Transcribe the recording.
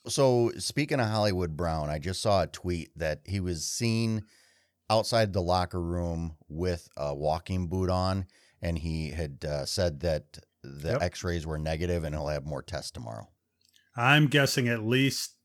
So speaking of Hollywood Brown, I just saw a tweet that he was seen outside the locker room with a walking boot on, and he had uh, said that. The yep. X-rays were negative, and he'll have more tests tomorrow. I'm guessing at least